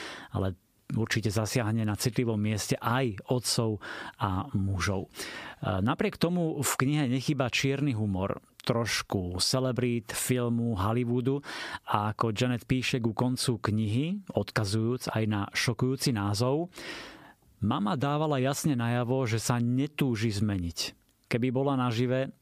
ale určite zasiahne na citlivom mieste aj otcov a mužov. Napriek tomu v knihe nechýba čierny humor trošku celebrít filmu Hollywoodu a ako Janet píše ku koncu knihy, odkazujúc aj na šokujúci názov, mama dávala jasne najavo, že sa netúži zmeniť. Keby bola nažive,